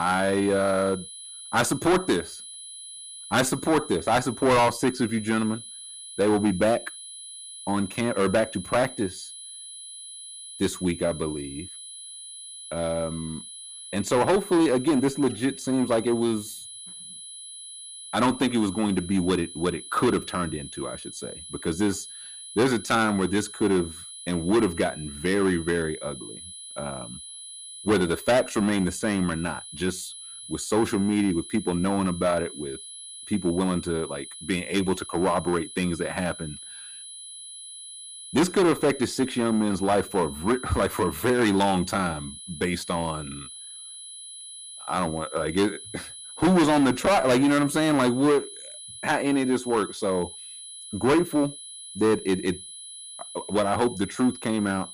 I, uh, I support this. I support this. I support all six of you gentlemen. They will be back on camp or back to practice this week, I believe um and so hopefully again this legit seems like it was i don't think it was going to be what it what it could have turned into i should say because this there's a time where this could have and would have gotten very very ugly um whether the facts remain the same or not just with social media with people knowing about it with people willing to like being able to corroborate things that happen this could have affected six young men's life for a like for a very long time based on I don't want like it, who was on the track. like you know what I'm saying like what how any of this works so grateful that it it what I hope the truth came out